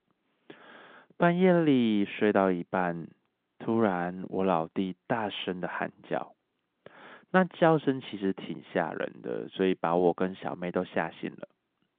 半夜里睡到一半，突然我老弟大声的喊叫。那叫声其实挺吓人的，所以把我跟小妹都吓醒